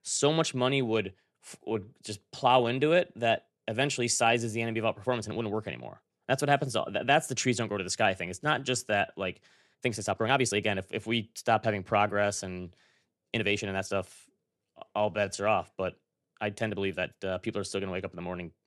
so much money would would just plow into it that eventually sizes the enemy of outperformance and it wouldn't work anymore. That's what happens. To all, that, that's the trees don't grow to the sky thing. It's not just that like things can stop growing. Obviously, again, if if we stop having progress and innovation and that stuff, all bets are off. But i tend to believe that uh, people are still going to wake up in the morning